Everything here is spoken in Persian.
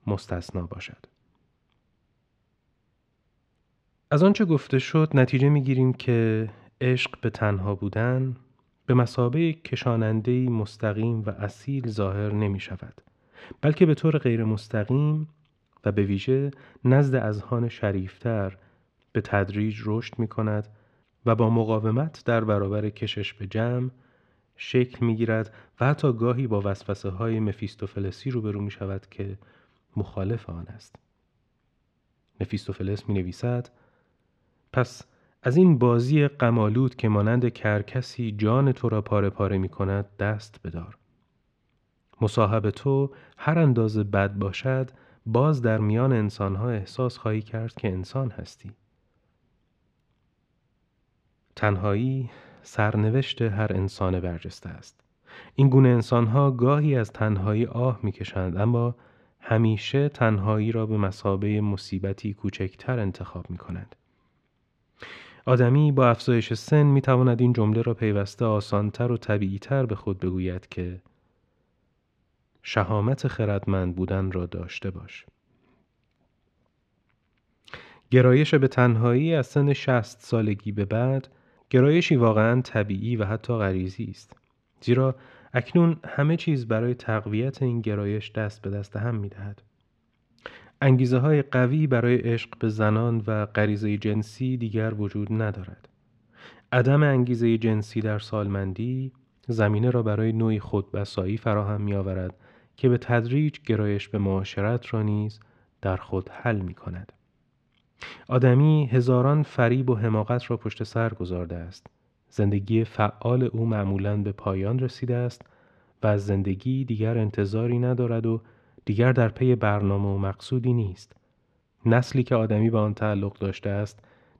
مستثنا باشد از آنچه گفته شد نتیجه میگیریم که عشق به تنها بودن به مسابق کشاننده مستقیم و اصیل ظاهر نمی شود بلکه به طور غیر مستقیم و به ویژه نزد اذهان شریفتر به تدریج رشد می کند و با مقاومت در برابر کشش به جمع شکل میگیرد و حتی گاهی با وسوسه های مفیستوفلسی روبرو می شود که مخالف آن است. مفیستوفلس می نویسد پس از این بازی قمالود که مانند کرکسی جان تو را پاره پاره می کند دست بدار. مصاحب تو هر اندازه بد باشد باز در میان انسانها احساس خواهی کرد که انسان هستی. تنهایی سرنوشت هر انسان برجسته است. این گونه انسان ها گاهی از تنهایی آه میکشند اما همیشه تنهایی را به مسابه مصیبتی کوچکتر انتخاب می کنند. آدمی با افزایش سن می تواند این جمله را پیوسته آسانتر و طبیعی تر به خود بگوید که شهامت خردمند بودن را داشته باش. گرایش به تنهایی از سن شست سالگی به بعد گرایشی واقعا طبیعی و حتی غریزی است زیرا اکنون همه چیز برای تقویت این گرایش دست به دست هم می دهد. انگیزه های قوی برای عشق به زنان و غریزه جنسی دیگر وجود ندارد. عدم انگیزه جنسی در سالمندی زمینه را برای نوعی خود و فراهم می آورد که به تدریج گرایش به معاشرت را نیز در خود حل می کند. آدمی هزاران فریب و حماقت را پشت سر گذارده است زندگی فعال او معمولا به پایان رسیده است و از زندگی دیگر انتظاری ندارد و دیگر در پی برنامه و مقصودی نیست نسلی که آدمی به آن تعلق داشته است